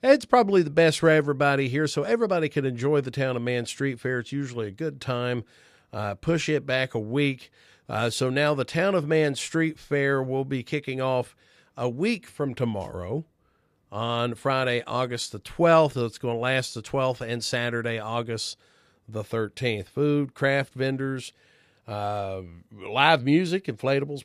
It's probably the best for everybody here, so everybody can enjoy the town of Man Street Fair. It's usually a good time. Uh, push it back a week, uh, so now the town of Man Street Fair will be kicking off a week from tomorrow. On Friday, August the twelfth, it's going to last the twelfth and Saturday, August the thirteenth. Food, craft vendors, uh, live music, inflatables,